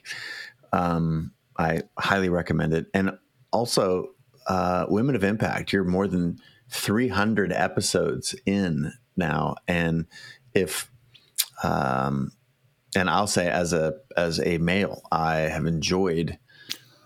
Um, I highly recommend it. And also, uh, Women of Impact. You're more than three hundred episodes in now, and if um, and I'll say as a as a male, I have enjoyed.